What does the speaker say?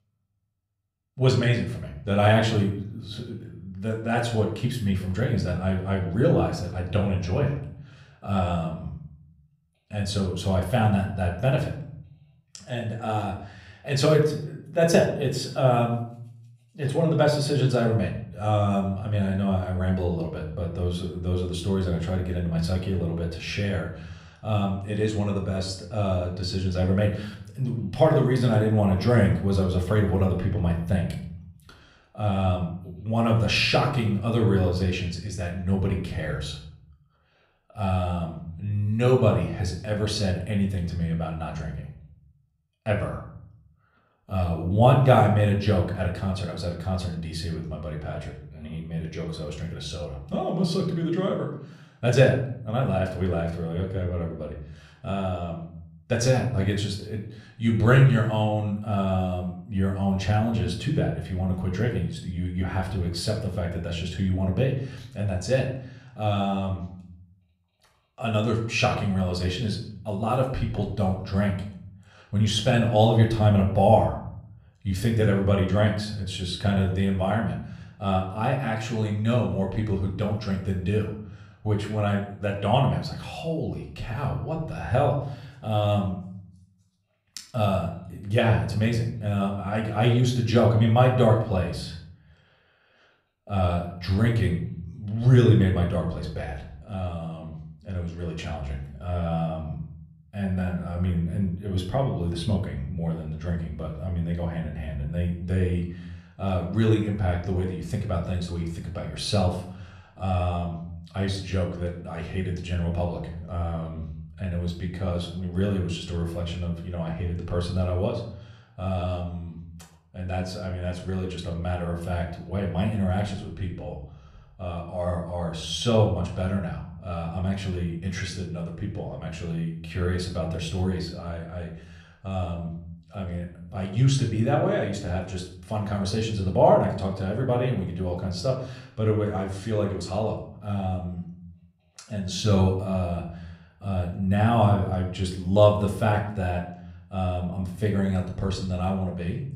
was amazing for me that i actually that that's what keeps me from is that i i realize that i don't enjoy it um and so so i found that that benefit and uh and so it's that's it it's um it's one of the best decisions i ever made um i mean i know i, I ramble a little bit but those are those are the stories that i try to get into my psyche a little bit to share um, it is one of the best uh, decisions I ever made. Part of the reason I didn't want to drink was I was afraid of what other people might think. Um, one of the shocking other realizations is that nobody cares. Um, nobody has ever said anything to me about not drinking, ever. Uh, one guy made a joke at a concert. I was at a concert in D.C. with my buddy Patrick, and he made a joke because I was drinking a soda. Oh, it must suck to be the driver. That's it. And I laughed, we laughed, we're like, okay, whatever, buddy. Um, that's it. Like, it's just, it, you bring your own um, your own challenges to that. If you want to quit drinking, you, just, you, you have to accept the fact that that's just who you want to be. And that's it. Um, another shocking realization is a lot of people don't drink. When you spend all of your time in a bar, you think that everybody drinks, it's just kind of the environment. Uh, I actually know more people who don't drink than do. Which when I that dawned on me, I was like, "Holy cow! What the hell?" Um, uh, yeah, it's amazing. Um, I I used to joke. I mean, my dark place, uh, drinking really made my dark place bad, um, and it was really challenging. Um, and then I mean, and it was probably the smoking more than the drinking, but I mean, they go hand in hand, and they they uh, really impact the way that you think about things, the way you think about yourself. Um, I used to joke that I hated the general public, um, and it was because, I mean, really, it was just a reflection of you know I hated the person that I was, um, and that's I mean that's really just a matter of fact way. My interactions with people uh, are are so much better now. Uh, I'm actually interested in other people. I'm actually curious about their stories. I I, um, I mean I used to be that way. I used to have just fun conversations in the bar, and I could talk to everybody, and we could do all kinds of stuff. But it, I feel like it was hollow um and so uh uh now i i just love the fact that um i'm figuring out the person that i want to be